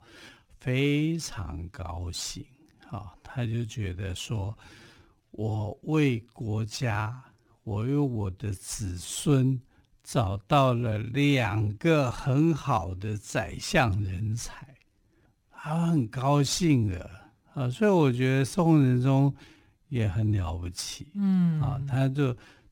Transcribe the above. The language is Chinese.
，非常高兴，哈，他就觉得说我为国家，我为我的子孙找到了两个很好的宰相人才，他很高兴的，啊，所以我觉得宋仁宗。也很了不起，嗯啊，他就